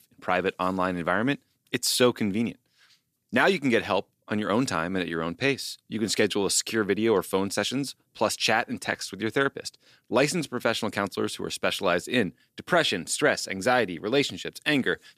and private online environment. It's so convenient. Now you can get help on your own time and at your own pace. You can schedule a secure video or phone sessions, plus chat and text with your therapist, licensed professional counselors who are specialized in depression, stress, anxiety, relationships, anger,